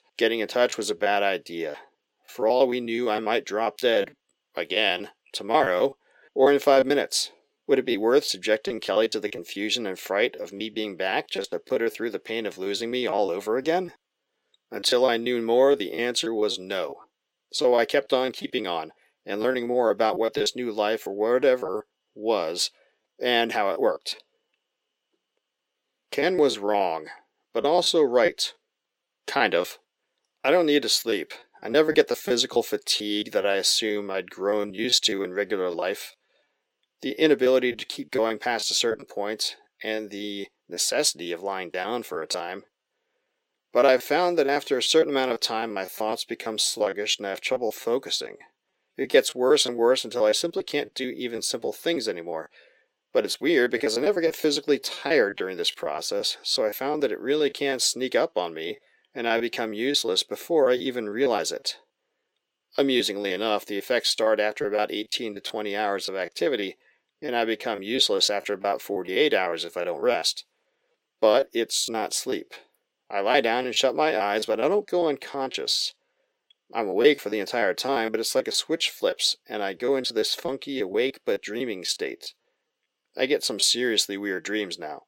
getting in touch was a bad idea. For all we knew, I might drop dead again tomorrow or in five minutes. Would it be worth subjecting Kelly to the confusion and fright of me being back just to put her through the pain of losing me all over again? Until I knew more, the answer was no. So I kept on keeping on and learning more about what this new life or whatever was and how it worked. Ken was wrong, but also right. Kind of. I don't need to sleep. I never get the physical fatigue that I assume I'd grown used to in regular life the inability to keep going past a certain point and the necessity of lying down for a time but i've found that after a certain amount of time my thoughts become sluggish and i have trouble focusing it gets worse and worse until i simply can't do even simple things anymore but it's weird because i never get physically tired during this process so i found that it really can't sneak up on me and i become useless before i even realize it amusingly enough the effects start after about 18 to 20 hours of activity and I become useless after about 48 hours if I don't rest. But it's not sleep. I lie down and shut my eyes, but I don't go unconscious. I'm awake for the entire time, but it's like a switch flips and I go into this funky awake but dreaming state. I get some seriously weird dreams now.